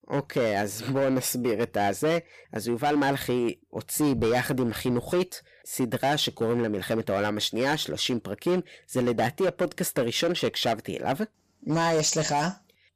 אוקיי, אז בואו נסביר את הזה. אז יובל מלכי הוציא ביחד עם חינוכית סדרה שקוראים לה מלחמת העולם השנייה, 30 פרקים. זה לדעתי הפודקאסט הראשון שהקשבתי אליו. מה יש לך?